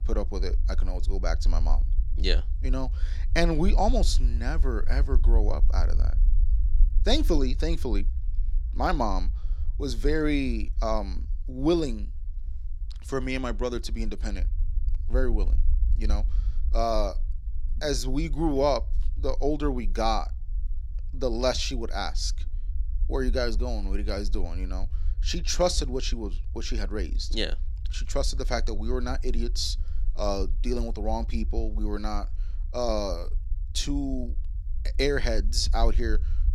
put up with it I can always go back to my mom yeah you know and we almost never ever grow up out of that. Thankfully thankfully, my mom was very um, willing for me and my brother to be independent very willing you know uh, as we grew up the older we got the less she would ask where are you guys going what are you guys doing you know she trusted what she was what she had raised yeah she trusted the fact that we were not idiots uh dealing with the wrong people we were not uh two airheads out here